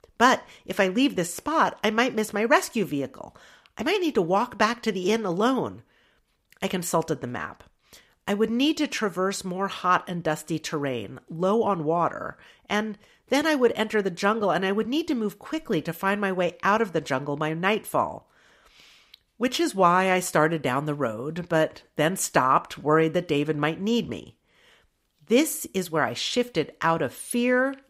but if I leave this spot, I might miss my rescue vehicle. I might need to walk back to the inn alone. I consulted the map. I would need to traverse more hot and dusty terrain, low on water, and then I would enter the jungle, and I would need to move quickly to find my way out of the jungle by nightfall. Which is why I started down the road, but then stopped, worried that David might need me. This is where I shifted out of fear